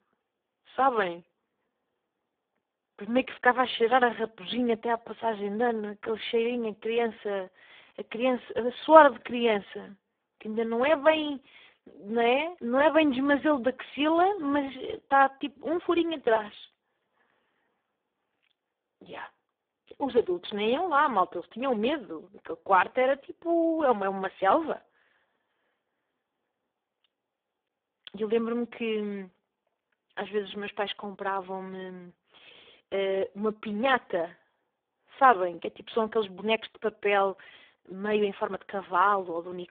sabem? Primeiro que ficava a cheirar a raposinha até à passagem da ano, aquele cheirinho, a criança a criança, a suor de criança que ainda não é bem não é, não é bem desmazelo da de axila mas está tipo um furinho atrás Yeah. Os adultos nem iam lá, malta, eles tinham medo. Aquele quarto era tipo, é uma selva. E eu lembro-me que às vezes os meus pais compravam-me uma pinhata, sabem? Que é tipo, são aqueles bonecos de papel meio em forma de cavalo ou de